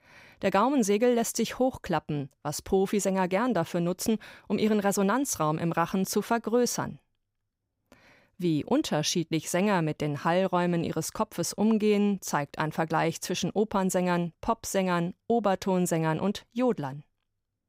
Der Gaumensegel lässt sich hochklappen, was Profisänger gern dafür nutzen, um ihren Resonanzraum im Rachen zu vergrößern. Wie unterschiedlich Sänger mit den Hallräumen ihres Kopfes umgehen, zeigt ein Vergleich zwischen Opernsängern, Popsängern, Obertonsängern und Jodlern.